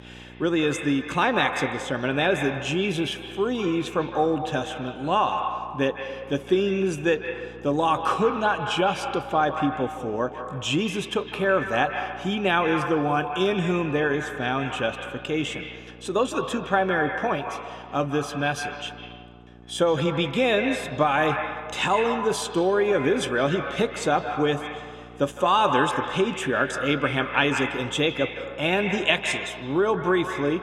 really is the climax of the sermon, and that is that Jesus frees from Old Testament law. That the things that the law could not justify people for, Jesus took care of that. He now is the one in whom there is found justification. So, those are the two primary points of this message. So, he begins by telling the story of Israel. He picks up with the fathers, the patriarchs, Abraham, Isaac, and Jacob, and the Exodus. Real briefly,